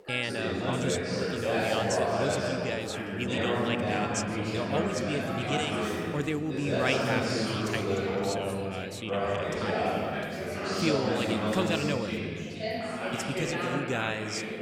and um, I'll just let you know on the onset. For those of you guys who really don't like ads, they'll always be at the beginning, or they will be right after the title drop, so uh, so you know ahead of time, and you don't feel like it comes out of nowhere for you. It's because of you guys